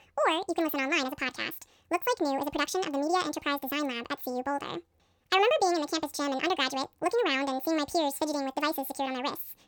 or you can listen online as a podcast. Looks Like New is a production of the Media Enterprise Design Lab at CU Boulder. I remember being in the campus gym an undergraduate. Looking around and seeing my peers fidgeting with devices secured on their wrists.